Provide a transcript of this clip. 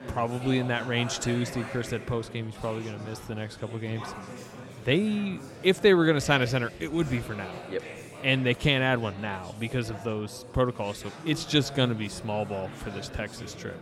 probably in that range too. Steve Kerr said post game he's probably going to miss the next couple games. They, if they were going to sign a center, it would be for now. Yep and they can't add one now because of those protocols so it's just going to be small ball for this texas trip